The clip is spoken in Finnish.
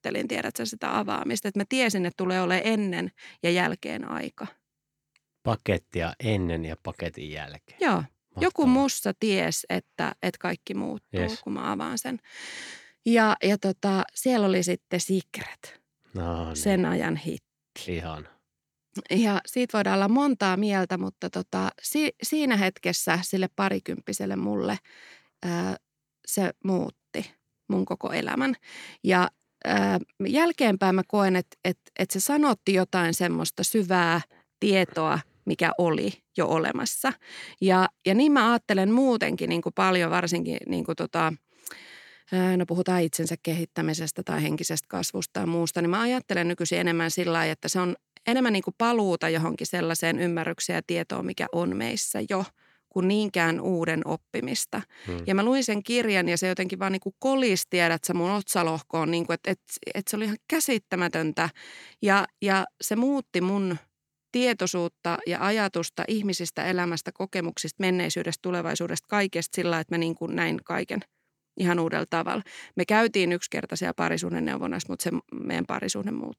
tiedät sitä avaamista, että mä tiesin, että tulee olemaan ennen ja jälkeen aika. Pakettia ennen ja paketin jälkeen. Joo. Joku mussa ties että, että kaikki muuttuu, yes. kun mä avaan sen. Ja, ja tota, siellä oli sitten Secret, no, sen niin. ajan hitti. Ihan. Ja siitä voidaan olla montaa mieltä, mutta tota, siinä hetkessä sille parikymppiselle mulle se muutti mun koko elämän. Ja jälkeenpäin mä koen, että se sanotti jotain semmoista syvää tietoa, mikä oli jo olemassa. Ja niin mä ajattelen muutenkin niin kuin paljon, varsinkin niin kun tota, no puhutaan itsensä kehittämisestä tai henkisestä kasvusta ja muusta, niin mä ajattelen nykyisin enemmän sillä että se on, Enemmän niin kuin paluuta johonkin sellaiseen ymmärrykseen ja tietoon, mikä on meissä jo, kuin niinkään uuden oppimista. Hmm. Ja mä luin sen kirjan, ja se jotenkin vaan tiedät niin tiedätsä mun otsalohkoon, niin että et, et se oli ihan käsittämätöntä. Ja, ja se muutti mun tietoisuutta ja ajatusta ihmisistä, elämästä, kokemuksista, menneisyydestä, tulevaisuudesta, kaikesta sillä lailla, että mä niin kuin näin kaiken ihan uudella tavalla. Me käytiin yksinkertaisia parisuhdeneuvonassa, mutta se meidän parisuhde